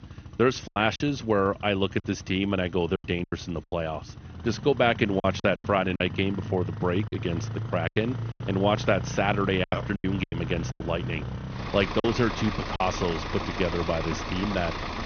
There's flashes where I look at this team and I go, they're dangerous in the playoffs. Just go back and watch that Friday night game before the break against the Kraken and watch that Saturday yep. afternoon game against the Lightning. Like those are two Picasso's put together by this team that